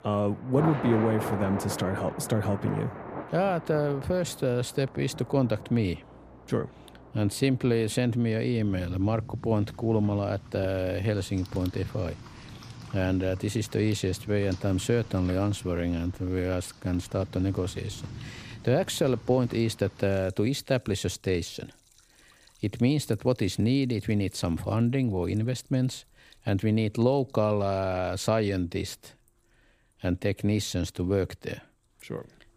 uh, what would be a way for them to start, help, start helping you? Yeah, the first uh, step is to contact me. sure. and simply send me an email, markopontkulmala at uh, helsing.fi. and uh, this is the easiest way, and i'm certainly answering, and we ask, can start the negotiation. the actual point is that uh, to establish a station. It means that what is needed, we need some funding for investments and we need local uh, scientists and technicians to work there.